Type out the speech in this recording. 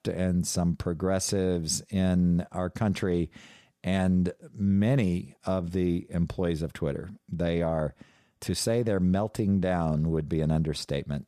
and some progressives in our country and many of the employees of twitter they are to say they're melting down would be an understatement